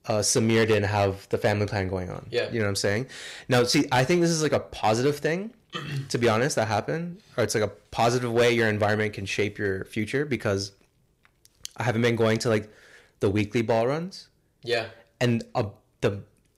Uh, samir didn't have the family plan going on yeah you know what i'm saying now see i think this is like a positive thing to be honest that happened or it's like a positive way your environment can shape your future because i haven't been going to like the weekly ball runs yeah and a, the